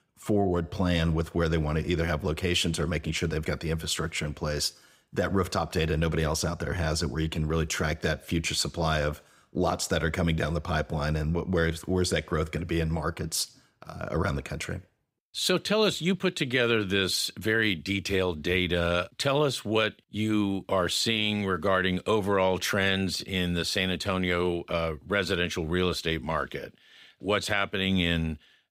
forward plan with where they want to either have locations or making sure they've got the infrastructure in place. That rooftop data nobody else out there has it, where you can really track that future supply of. Lots that are coming down the pipeline, and wh- where's, where's that growth going to be in markets uh, around the country? So, tell us you put together this very detailed data. Tell us what you are seeing regarding overall trends in the San Antonio uh, residential real estate market. What's happening in